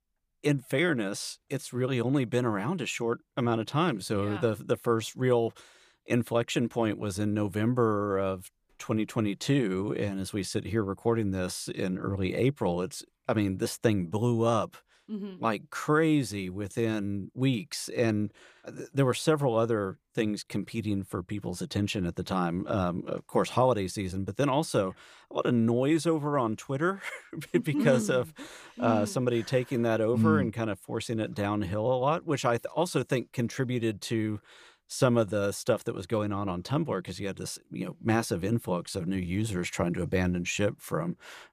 in fairness it's really only been around a short amount of time so yeah. the the first real inflection point was in november of 2022 and as we sit here recording this in early april it's i mean this thing blew up Mm-hmm. like crazy within weeks. and th- there were several other things competing for people's attention at the time. Um, of course, holiday season, but then also a lot of noise over on Twitter because of mm-hmm. uh, somebody taking that over mm-hmm. and kind of forcing it downhill a lot, which I th- also think contributed to some of the stuff that was going on on Tumblr because you had this you know massive influx of new users trying to abandon ship from